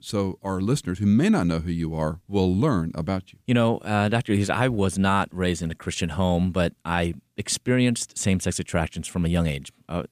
so our listeners who may not know who you are will learn about you. You know, uh, Dr. He's, I was not raised in a Christian home, but I experienced same sex attractions from a young age.